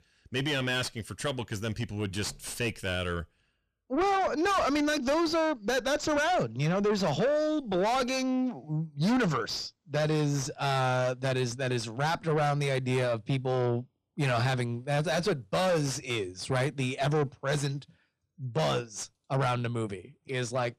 Maybe I'm asking for trouble cuz then people would just fake that or well, no, I mean, like those are that—that's around, you know. There's a whole blogging universe that is, uh, that is that is wrapped around the idea of people, you know, having that's, that's what buzz is, right? The ever-present buzz around a movie is like